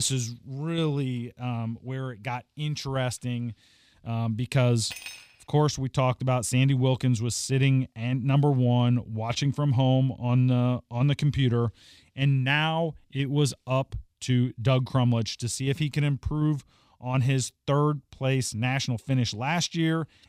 is really um, where it got interesting um, because, of course, we talked about Sandy Wilkins was sitting at number one, watching from home on the, on the computer. And now it was up to Doug Crumlich to see if he can improve on his third place national finish last year